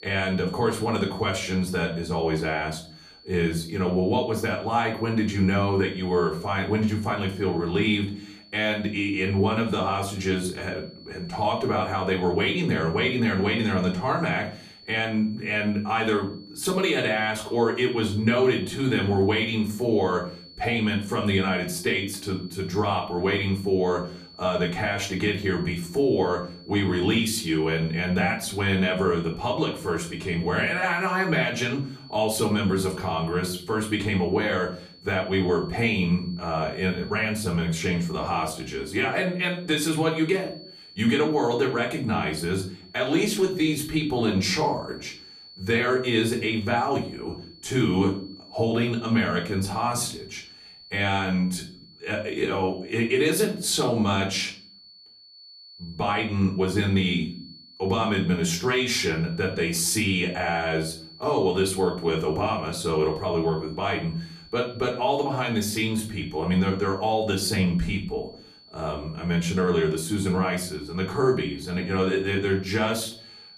and of course one of the questions that is always asked is you know well what was that like when did you know that you were fi- when did you finally feel relieved and in one of the hostages had talked about how they were waiting there and waiting there and waiting there on the tarmac and and either somebody had asked or it was noted to them we're waiting for Payment from the United States to, to drop. We're waiting for uh, the cash to get here before we release you. And and that's whenever the public first became aware. And I, and I imagine also members of Congress first became aware that we were paying uh, in, ransom in exchange for the hostages. Yeah. And, and this is what you get you get a world that recognizes, at least with these people in charge, there is a value to. Holding Americans hostage. And uh, you know it, it isn't so much Biden was in the Obama administration that they see as oh well, this worked with Obama, so it'll probably work with Biden. but but all the behind the scenes people, I mean they're they're all the same people. Um, I mentioned earlier, the Susan Rices and the Kirbys and you know they, they're just,